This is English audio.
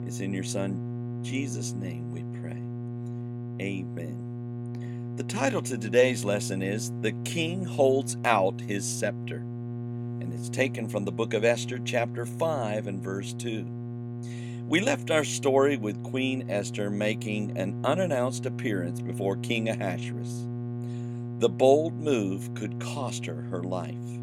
It's in your Son Jesus' name we pray. Amen. The title to today's lesson is The King Holds Out His Scepter, and it's taken from the book of Esther, chapter 5, and verse 2. We left our story with Queen Esther making an unannounced appearance before King Ahasuerus. The bold move could cost her her life.